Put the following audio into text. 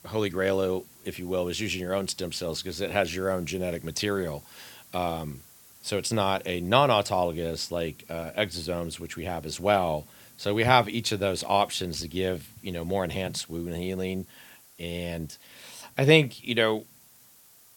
holy grail, if you will, is using your own stem cells because it has your own genetic material. Um, so it's not a non autologous like uh, exosomes, which we have as well. So we have each of those options to give you know more enhanced wound healing, and I think you know